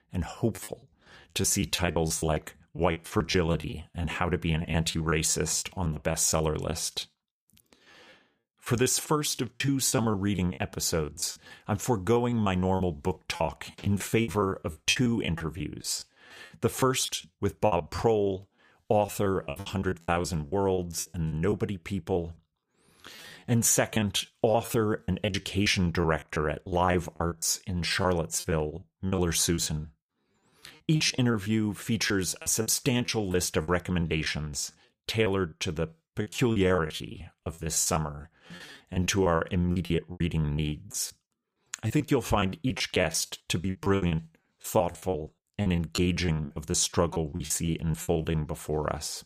and hopeful to see titles like White fragility and how to be an anti racist on the bestseller list. For this first of two summer reading episodes, I'm foregoing my normal book talk in favor of two interviews. The first with Bob Prohl, author of A Hundred Thousand Worlds and the Nobody People, and second, author and education director at Live Arts in Charlottesville, Miller Susan. Each interview features a substantial list of recommendations tailored to the peculiarity of this summer and to our immediate reading needs. I think you'll find each guest to be brilliant, thoughtful and engaging of the struggle we see unfolding before us.